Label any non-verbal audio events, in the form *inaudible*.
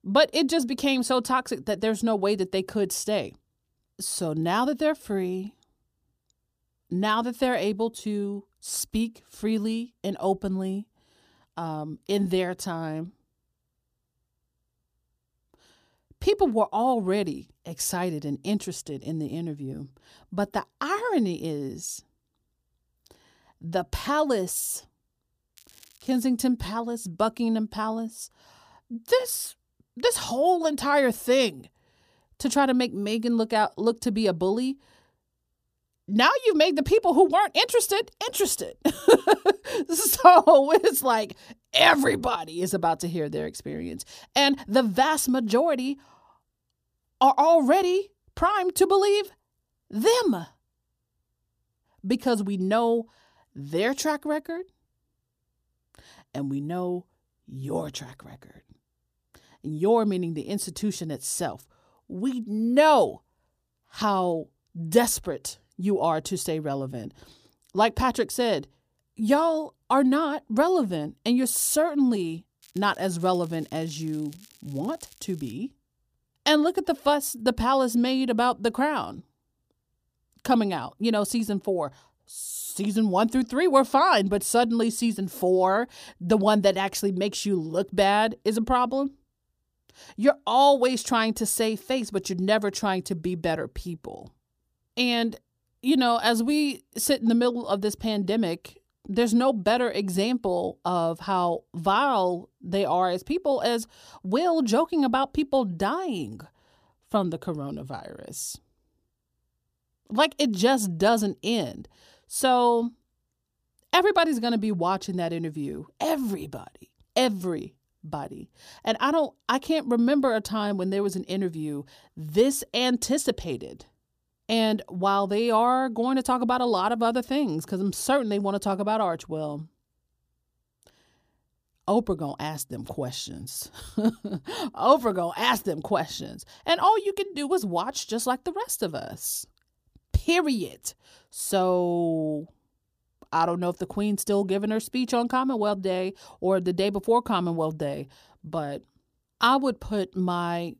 but it just became so toxic that there's no way that they could stay so now that they're free now that they're able to speak freely and openly um, in their time people were already excited and interested in the interview but the irony is the palace kensington palace buckingham palace this this whole entire thing to try to make megan look out look to be a bully now you've made the people who weren't interested interested *laughs* so it's like everybody is about to hear their experience and the vast majority are already primed to believe them because we know their track record and we know your track record. And your meaning the institution itself. We know how desperate you are to stay relevant. Like Patrick said, y'all are not relevant and you're certainly not as relevant as you want to be. And look at the fuss the palace made about the crown coming out, you know, season four. Season one through three, we're fine, but suddenly season four, the one that actually makes you look bad, is a problem. You're always trying to save face, but you're never trying to be better people. And, you know, as we sit in the middle of this pandemic, there's no better example of how vile they are as people as Will joking about people dying from the coronavirus. Like it just doesn't end. So everybody's going to be watching that interview. Everybody. Everybody. And I don't, I can't remember a time when there was an interview this anticipated and while they are going to talk about a lot of other things, because i'm certain they want to talk about archwell, oprah going to ask them questions. *laughs* oprah going to ask them questions. and all you can do is watch, just like the rest of us. period. so i don't know if the queen's still giving her speech on commonwealth day or the day before commonwealth day, but i would put my